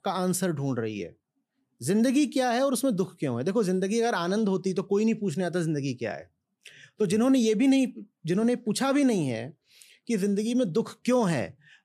का आंसर ढूंढ रही है जिंदगी क्या है और उसमें दुख क्यों है देखो जिंदगी अगर आनंद होती तो कोई नहीं पूछने आता जिंदगी क्या है तो जिन्होंने ये भी नहीं जिन्होंने पूछा भी नहीं है कि जिंदगी में दुख क्यों है